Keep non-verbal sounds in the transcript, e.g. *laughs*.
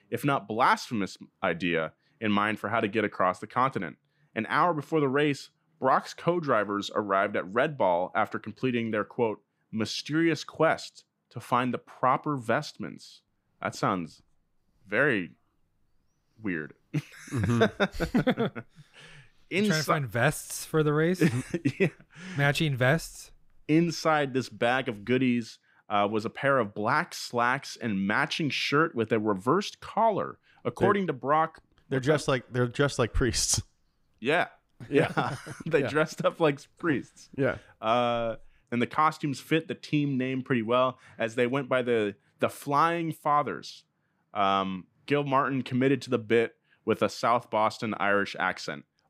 if not blasphemous, idea in mind for how to get across the continent. An hour before the race, Brock's co drivers arrived at Red Ball after completing their quote, mysterious quest to find the proper vestments. That sounds very weird. Mm-hmm. *laughs* Inside so- to find vests for the race? *laughs* yeah. Matching vests? Inside this bag of goodies. Uh, was a pair of black slacks and matching shirt with a reversed collar. According they're, to Brock, they're dressed that, like they're dressed like priests. Yeah, yeah, *laughs* *laughs* they yeah. dressed up like priests. Yeah, uh, and the costumes fit the team name pretty well. As they went by the the Flying Fathers, um, Gil Martin committed to the bit with a South Boston Irish accent.